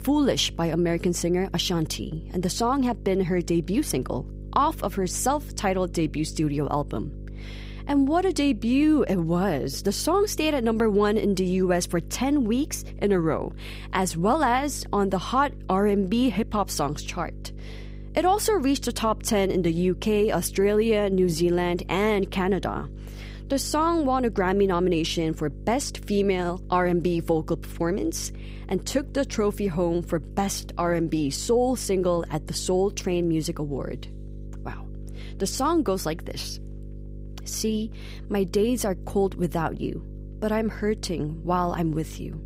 foolish by american singer ashanti and the song had been her debut single off of her self-titled debut studio album and what a debut it was the song stayed at number one in the us for 10 weeks in a row as well as on the hot r&b hip-hop songs chart it also reached the top 10 in the UK, Australia, New Zealand and Canada. The song won a Grammy nomination for Best Female R&B Vocal Performance and took the trophy home for Best R&B Soul Single at the Soul Train Music Award. Wow. The song goes like this. See, my days are cold without you, but I'm hurting while I'm with you.